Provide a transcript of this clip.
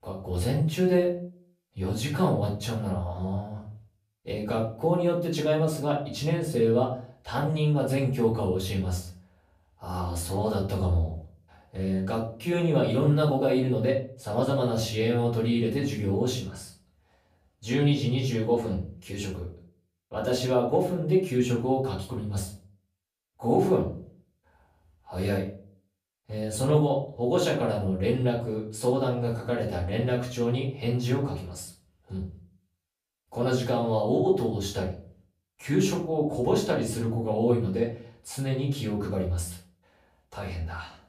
か、午前中で4時間終わっちゃうんだなぁ。学校によって違いますが1年生は担任が全教科を教えますああそうだったかも、えー、学級にはいろんな子がいるのでさまざまな支援を取り入れて授業をします12時25分給食私は5分で給食を書き込みます5分早い、えー、その後保護者からの連絡相談が書かれた連絡帳に返事を書きますこの時間は応答吐をしたり給食をこぼしたりする子が多いので常に気を配ります大変だ